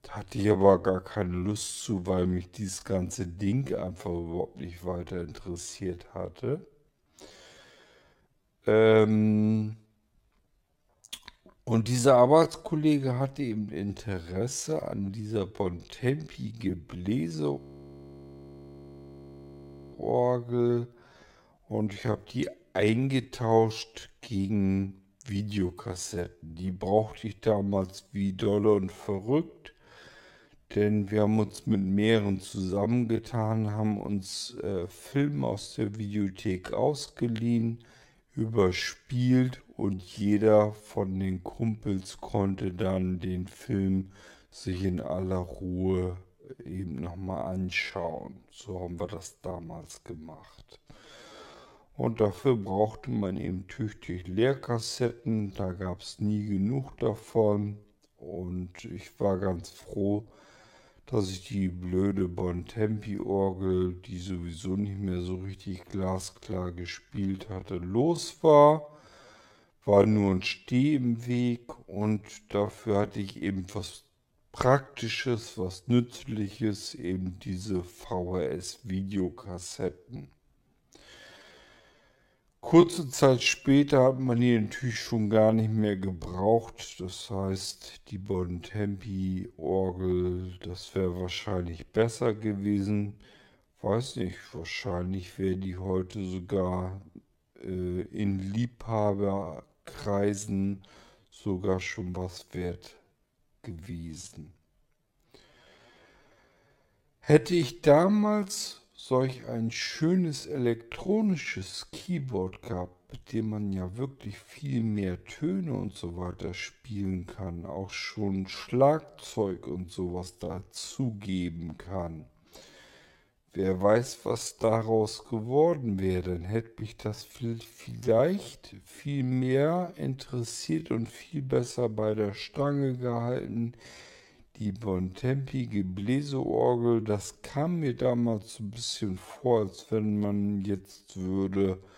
hatte ich aber gar keine Lust zu, weil mich dieses ganze Ding einfach überhaupt nicht weiter interessiert hatte. Ähm... Und dieser Arbeitskollege hatte eben Interesse an dieser Bontempi-Gebläseorgel und ich habe die eingetauscht gegen Videokassetten. Die brauchte ich damals wie dolle und verrückt, denn wir haben uns mit mehreren zusammengetan, haben uns äh, Filme aus der Videothek ausgeliehen, überspielt und jeder von den Kumpels konnte dann den Film sich in aller Ruhe eben nochmal anschauen. So haben wir das damals gemacht. Und dafür brauchte man eben tüchtig Leerkassetten, da gab es nie genug davon und ich war ganz froh. Dass ich die blöde Bontempi-Orgel, die sowieso nicht mehr so richtig glasklar gespielt hatte, los war. War nur ein Steh im Weg und dafür hatte ich eben was Praktisches, was Nützliches, eben diese VHS-Videokassetten. Kurze Zeit später hat man die natürlich schon gar nicht mehr gebraucht. Das heißt, die Bontempi-Orgel, das wäre wahrscheinlich besser gewesen. Weiß nicht, wahrscheinlich wäre die heute sogar äh, in Liebhaberkreisen sogar schon was wert gewesen hätte ich damals solch ein schönes elektronisches Keyboard gehabt, mit dem man ja wirklich viel mehr Töne und so weiter spielen kann, auch schon Schlagzeug und sowas dazugeben kann. Wer weiß, was daraus geworden wäre, dann hätte mich das vielleicht viel mehr interessiert und viel besser bei der Stange gehalten, die Bontempi Gebläseorgel, das kam mir damals so ein bisschen vor, als wenn man jetzt würde